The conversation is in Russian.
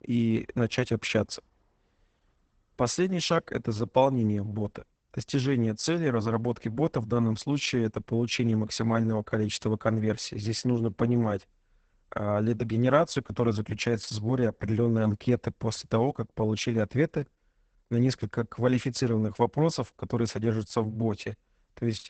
и начать общаться. Последний шаг ⁇ это заполнение бота. Достижение цели разработки бота в данном случае ⁇ это получение максимального количества конверсий. Здесь нужно понимать лидогенерацию, которая заключается в сборе определенной анкеты после того, как получили ответы на несколько квалифицированных вопросов, которые содержатся в боте. То